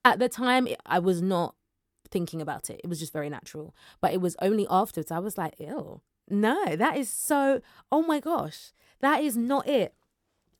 At the time, I was not thinking about it. It was just very natural. But it was only afterwards I was like, ew, no, that is so, oh my gosh, that is not it.